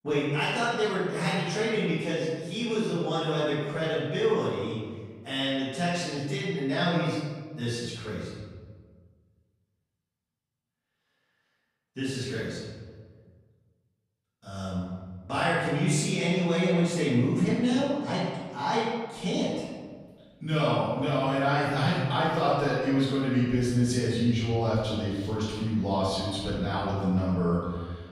wait i thought they were had to trade him because he was the one who had the credibility and the Texans didn't, and now he's. This is crazy. This is crazy. Um Buyer, can you see any way in which they move him now? I I can't. No, no, and I, I I thought that it was going to be business as usual after the first few lawsuits, but now with the number,